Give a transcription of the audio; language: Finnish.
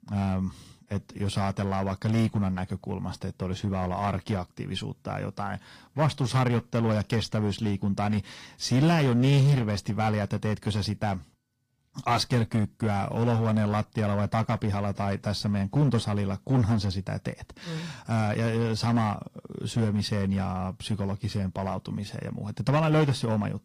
että jos ajatellaan vaikka liikunnan näkökulmasta, että olisi hyvä olla arkiaktiivisuutta ja jotain vastusharjoittelua ja kestävyysliikuntaa, niin sillä ei ole niin hirveästi väliä, että teetkö sä sitä askelkyykkyä olohuoneen lattialla vai takapihalla tai tässä meidän kuntosalilla, kunhan sä sitä teet. Mm. Ja sama syömiseen ja psykologiseen palautumiseen ja muuhun. Että tavallaan löytä se oma